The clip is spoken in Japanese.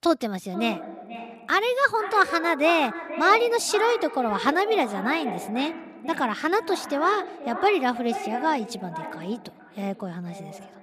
通ってますよね。あれが本当は花で、周りの白いところは花びらじゃないんですね。だから花としては、やっぱりラフレシアが一番でかいと、ややこい話ですけど